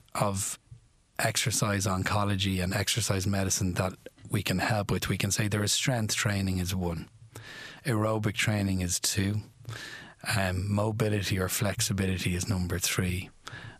of exercise oncology and exercise medicine that we can help with. We can say there is strength training is one. Aerobic training is two and um, mobility or flexibility is number three.